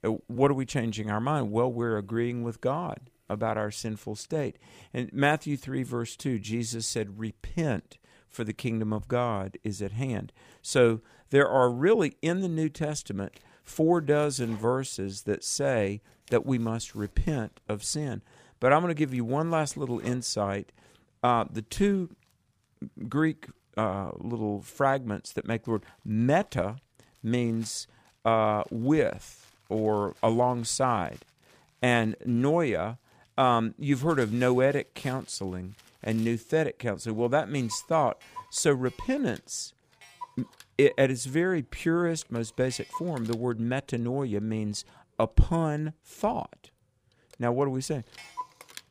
what are we changing our mind well we're agreeing with god about our sinful state and matthew 3 verse 2 jesus said repent for the kingdom of god is at hand so there are really in the new testament four dozen verses that say that we must repent of sin but i'm going to give you one last little insight uh, the two Greek uh, little fragments that make the word meta means uh, with or alongside, and noia. Um, you've heard of noetic counseling and noetic counseling. Well, that means thought. So repentance, it, at its very purest, most basic form, the word metanoia means upon thought. Now, what do we say?